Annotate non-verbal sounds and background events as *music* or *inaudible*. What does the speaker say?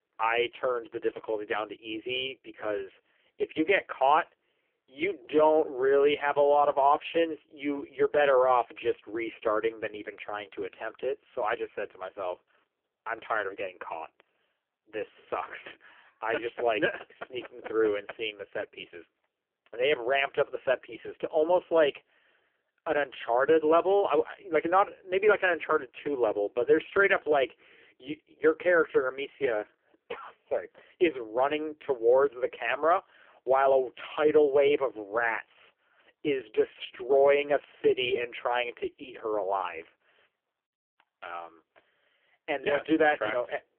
i turned the difficulty down to easy because if you get caught you don't really have a lot of options. You you're better off just restarting than even trying to attempt it. So I just said to myself, I'm tired of getting caught. This sucks. I just like *laughs* sneaking through and seeing the set pieces and they have ramped up the set pieces to almost like an Uncharted level, I, I, like not maybe like an Uncharted 2 level, but they're straight up like you, your character, Amicia... *clears throat* sorry is running towards the camera while a tidal wave of rats is destroying a city and trying to eat her alive um and they'll yeah, do that you know,